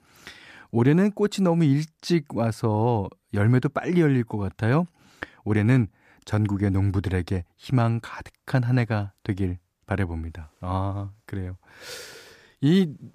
올해는 꽃이 너무 일찍 와서 열매도 빨리 열릴 것 같아요. 올해는 전국의 농부들에게 희망 가득한 한 해가 되길 바라봅니다. 아, 그래요. 이